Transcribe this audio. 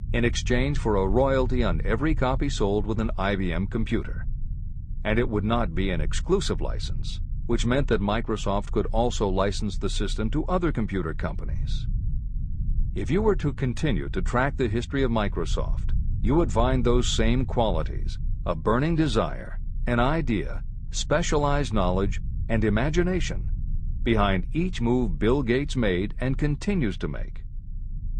in exchange for a royalty on every copy sold with an IBM computer. And it would not be an exclusive license, which meant that Microsoft could also license the system to other computer companies. If you were to continue to track the history of Microsoft, you would find those same qualities, a burning desire, an idea, specialized knowledge, and imagination behind each move Bill Gates made and continues to make,